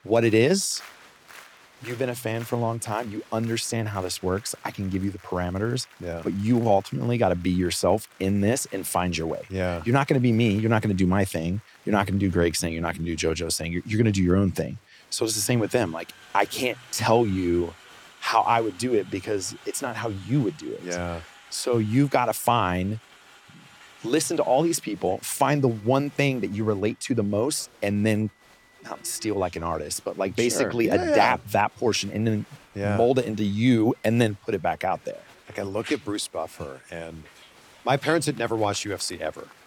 what it is you've been a fan for a long time you understand how this works i can give you the parameters yeah. but you ultimately got to be yourself in this and find your way yeah you're not going to be me you're not going to do my thing you're not going to do greg's thing you're not going to do jojo's thing you're, you're going to do your own thing so it's the same with them like i can't tell you how i would do it because it's not how you would do it yeah. so you've got to find listen to all these people find the one thing that you relate to the most and then not steal like an artist but like sure. basically yeah, adapt yeah. that portion and then yeah. mold it into you and then put it back out there like i look at Bruce Buffer and my parents had never watched UFC ever